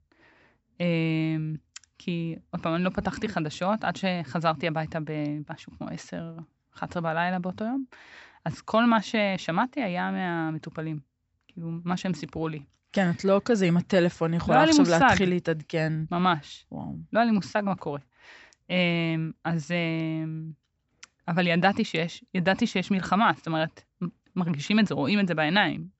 כי עוד פעם, אני לא פתחתי חדשות, עד שחזרתי הביתה במשהו כמו 10-11 בלילה באותו יום, אז כל מה ששמעתי היה מהמטופלים, כאילו מה שהם סיפרו לי. כן, את לא כזה עם הטלפון יכולה לא עכשיו מושג, להתחיל להתעדכן. ממש, וואו. לא היה לי מושג מה קורה. אז, אבל ידעתי שיש, ידעתי שיש מלחמה, זאת אומרת, מרגישים את זה, רואים את זה בעיניים,